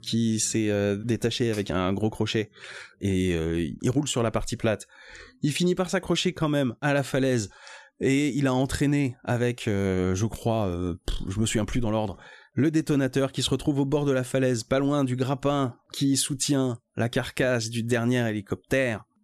qui s'est euh, détaché avec un gros crochet et euh, il roule sur la partie plate il finit par s'accrocher quand même à la falaise et il a entraîné avec euh, je crois euh, pff, je me souviens plus dans l'ordre le détonateur qui se retrouve au bord de la falaise pas loin du grappin qui soutient la carcasse du dernier hélicoptère